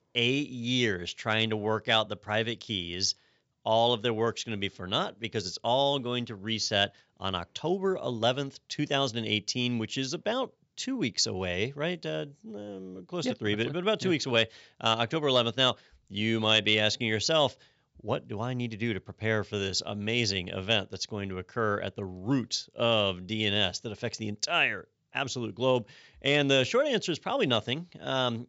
eight years trying to work out the private keys all of their work is going to be for naught because it's all going to reset on october 11th 2018 which is about two weeks away right uh, close yeah, to three but, but about two yeah. weeks away uh, october 11th now you might be asking yourself what do I need to do to prepare for this amazing event that's going to occur at the root of DNS that affects the entire absolute globe? And the short answer is probably nothing. Um,